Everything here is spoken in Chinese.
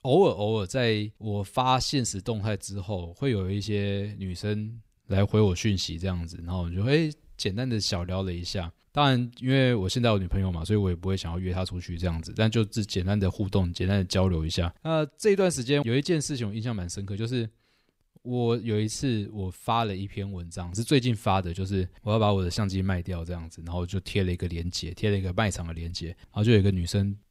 偶尔偶尔在我发现实动态之后，会有一些女生来回我讯息这样子，然后我就诶。简单的小聊了一下，当然，因为我现在有女朋友嘛，所以我也不会想要约她出去这样子，但就是简单的互动、简单的交流一下。那这一段时间有一件事情我印象蛮深刻，就是我有一次我发了一篇文章，是最近发的，就是我要把我的相机卖掉这样子，然后就贴了一个链接，贴了一个卖场的链接，然后就有一个女生